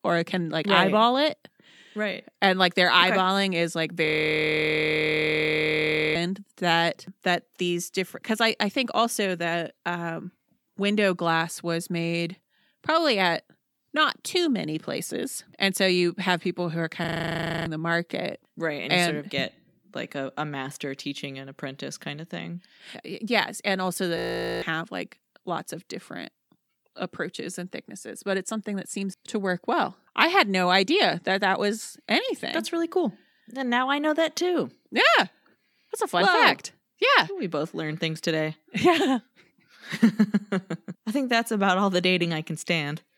or can like right. eyeball it right. And like their okay. eyeballing is like very happened that that these different because I I think also that um. Window glass was made probably at not too many places, and so you have people who are kind cornering the market, right? And, and you sort of get like a, a master teaching an apprentice kind of thing. Yes, and also that have like lots of different approaches and thicknesses, but it's something that seems to work well. I had no idea that that was anything. That's really cool. And now I know that too. Yeah, that's a fun Whoa. fact. Yeah, we both learned things today. Yeah. I think that's about all the dating I can stand.